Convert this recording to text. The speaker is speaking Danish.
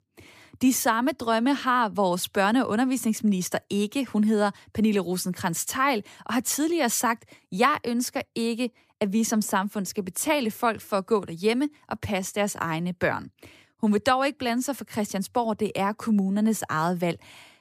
De samme drømme har vores børneundervisningsminister ikke. Hun hedder Pernille Rosenkrantz-Teil og har tidligere sagt, jeg ønsker ikke, at vi som samfund skal betale folk for at gå derhjemme og passe deres egne børn. Hun vil dog ikke blande sig for Christiansborg, det er kommunernes eget valg.